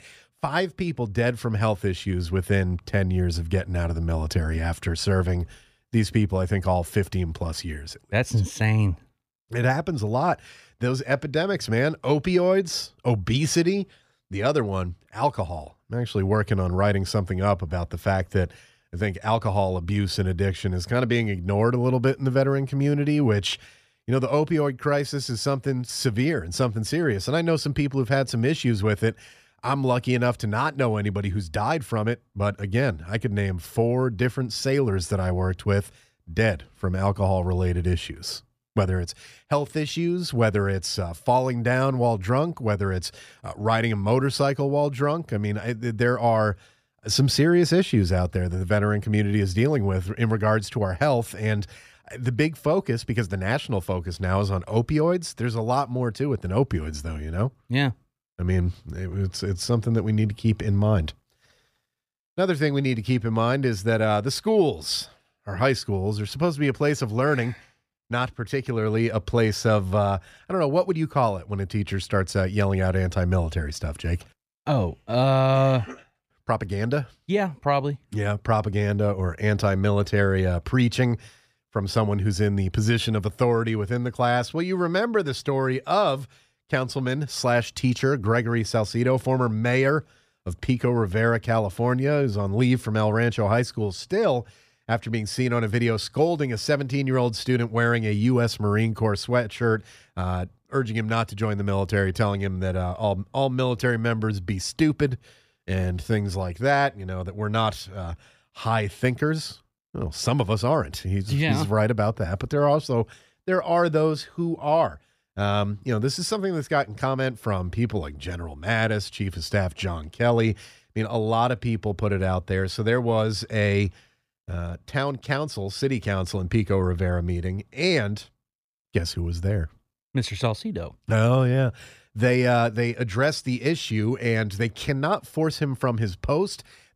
five people dead from health issues within ten years of getting out of the military after serving. These people, I think, all 15 plus years. That's insane. It happens a lot. Those epidemics, man, opioids, obesity, the other one, alcohol. I'm actually working on writing something up about the fact that I think alcohol abuse and addiction is kind of being ignored a little bit in the veteran community, which, you know, the opioid crisis is something severe and something serious. And I know some people who've had some issues with it. I'm lucky enough to not know anybody who's died from it. But again, I could name four different sailors that I worked with dead from alcohol related issues, whether it's health issues, whether it's uh, falling down while drunk, whether it's uh, riding a motorcycle while drunk. I mean, I, there are some serious issues out there that the veteran community is dealing with in regards to our health. And the big focus, because the national focus now is on opioids, there's a lot more to it than opioids, though, you know? Yeah. I mean, it, it's it's something that we need to keep in mind. Another thing we need to keep in mind is that uh, the schools, our high schools, are supposed to be a place of learning, not particularly a place of uh, I don't know what would you call it when a teacher starts uh, yelling out anti-military stuff, Jake. Oh, uh, propaganda. Yeah, probably. Yeah, propaganda or anti-military uh, preaching from someone who's in the position of authority within the class. Well, you remember the story of. Councilman slash teacher Gregory Salcido, former mayor of Pico Rivera, California, is on leave from El Rancho High School. Still, after being seen on a video scolding a 17-year-old student wearing a U.S. Marine Corps sweatshirt, uh, urging him not to join the military, telling him that uh, all all military members be stupid and things like that. You know that we're not uh, high thinkers. Well, some of us aren't. He's, yeah. he's right about that. But there are also there are those who are. Um, you know, this is something that's gotten comment from people like General Mattis, Chief of Staff John Kelly. I mean, a lot of people put it out there. So there was a uh, town council, city council in Pico Rivera meeting, and guess who was there? Mr. Salcido. Oh yeah, they uh, they addressed the issue, and they cannot force him from his post.